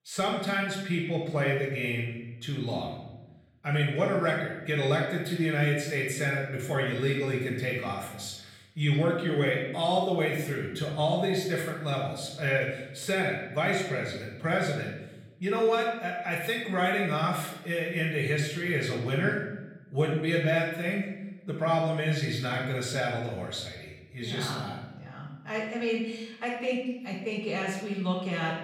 sometimes people play the game too long i mean what a record get elected to the united states senate before you legally can take office you work your way all the way through to all these different levels uh, senate vice president president you know what i think writing off into history as a winner wouldn't be a bad thing the problem is he's not going to saddle the horse heidi he's yeah, just not yeah I, I mean i think i think as we look at